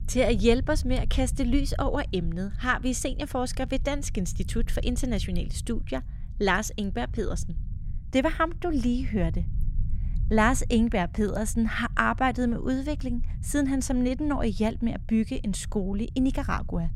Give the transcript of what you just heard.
Til at hjælpe os med at kaste lys over emnet har vi seniorforsker ved Dansk Institut for Internationale Studier, Lars Engberg Pedersen. Det var ham, du lige hørte. Lars Engberg Pedersen har arbejdet med udvikling, siden han som 19-årig hjalp med at bygge en skole i Nicaragua.